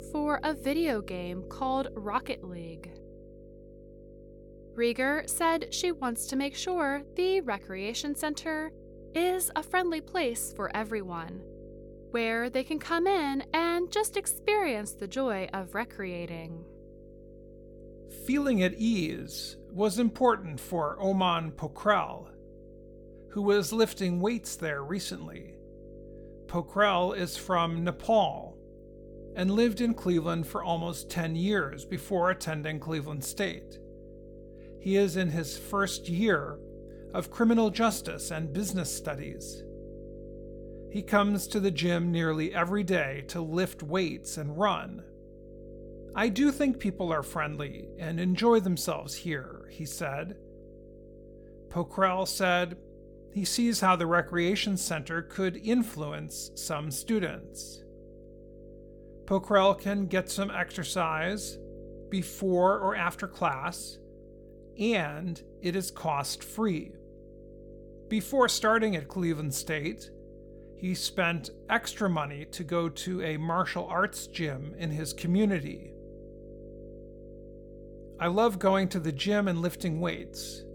for a video game called Rocket League rieger said she wants to make sure the recreation center is a friendly place for everyone where they can come in and just experience the joy of recreating. feeling at ease was important for oman pokrel who was lifting weights there recently pokrel is from nepal and lived in cleveland for almost ten years before attending cleveland state. He is in his first year of criminal justice and business studies. He comes to the gym nearly every day to lift weights and run. I do think people are friendly and enjoy themselves here, he said. Pokrell said he sees how the recreation center could influence some students. Pokrell can get some exercise before or after class. And it is cost free. Before starting at Cleveland State, he spent extra money to go to a martial arts gym in his community. I love going to the gym and lifting weights.